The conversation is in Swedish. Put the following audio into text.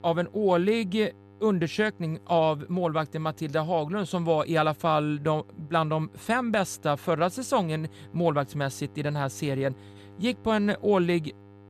av en årlig undersökning av målvakten Matilda Haglund, som var i alla fall de, bland de fem bästa förra säsongen målvaktsmässigt i den här serien, gick på en årlig